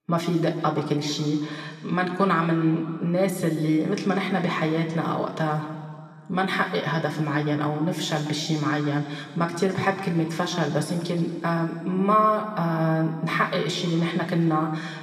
ما في دقة بكل شيء ما نكون عم الناس اللي مثل ما نحن بحياتنا وقتها ما نحقق هدف معين أو نفشل بشيء معين ما كتير بحب كلمة فشل بس يمكن ما نحقق الشيء اللي نحن كنا